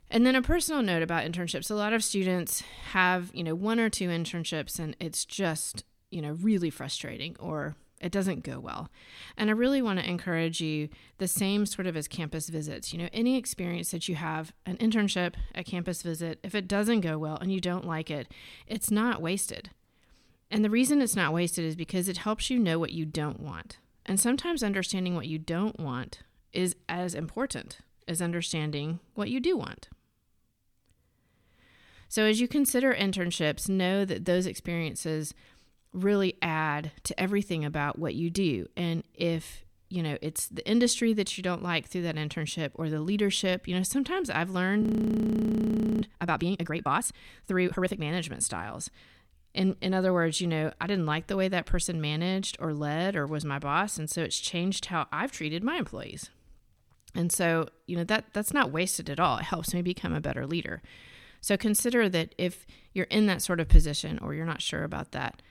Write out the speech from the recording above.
And then a personal note about internships. A lot of students have, you know, one or two internships and it's just, you know, really frustrating or it doesn't go well. And I really want to encourage you the same sort of as campus visits. You know, any experience that you have an internship, a campus visit, if it doesn't go well and you don't like it, it's not wasted. And the reason it's not wasted is because it helps you know what you don't want. And sometimes understanding what you don't want is as important as understanding what you do want. So as you consider internships, know that those experiences really add to everything about what you do. And if, you know, it's the industry that you don't like through that internship or the leadership, you know, sometimes I've learned about being a great boss through horrific management styles. And in, in other words, you know, I didn't like the way that person managed or led or was my boss, and so it's changed how I've treated my employees. And so, you know, that that's not wasted at all. It helps me become a better leader. So consider that if you're in that sort of position or you're not sure about that,